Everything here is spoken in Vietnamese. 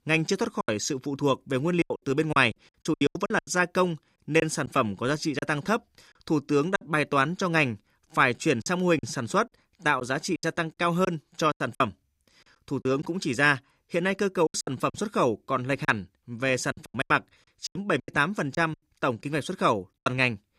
ngành chưa thoát khỏi sự phụ thuộc về nguyên liệu từ bên ngoài, chủ yếu vẫn là gia công nên sản phẩm có giá trị gia tăng thấp, thủ tướng đặt bài toán cho ngành phải chuyển sang mô hình sản xuất tạo giá trị gia tăng cao hơn cho sản phẩm. Thủ tướng cũng chỉ ra hiện nay cơ cấu sản phẩm xuất khẩu còn lệch hẳn về sản phẩm may mặc chiếm 78% tổng kinh ngạch xuất khẩu toàn ngành,